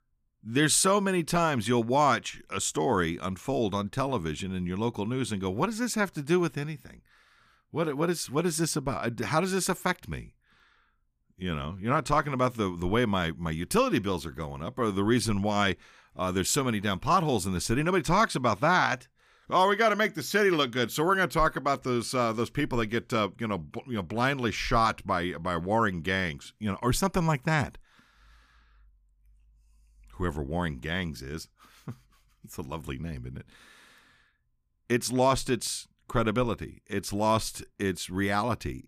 There's so many times you'll watch a story unfold on television in your local news and go, What does this have to do with anything? What, what, is, what is this about? How does this affect me? you know you're not talking about the the way my my utility bills are going up or the reason why uh, there's so many down potholes in the city nobody talks about that oh we gotta make the city look good so we're gonna talk about those uh those people that get uh, you know b- you know blindly shot by by warring gangs you know or something like that whoever warring gangs is it's a lovely name isn't it it's lost its Credibility. It's lost its reality.